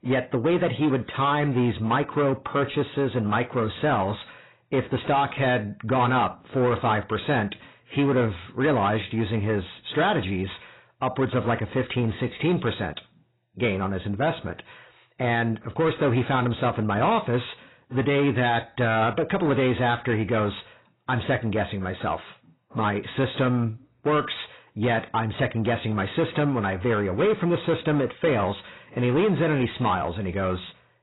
Yet the way that he would time these micro purchases and micro sells, if the stock had gone up four or five percent, he would have realized using his strategies. Upwards of like a 15, 16% gain on his investment. And of course, though, he found himself in my office the day that, uh, but a couple of days after, he goes, I'm second guessing myself. My system works, yet I'm second guessing my system. When I vary away from the system, it fails. And he leans in and he smiles and he goes,